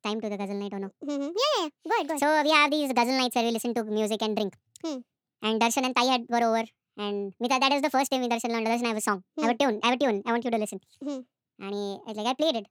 time to the guzzle night or no? yeah, yeah, yeah. go ahead. go ahead. so we have these guzzle nights where we listen to music and drink. Hmm. and Darshan and thai had were over. and Mitha, that is the first time Darshan and Darshan, i have a song. Hmm. i have a tune. i have a tune. i want you to listen. Hmm. and he is like I played it,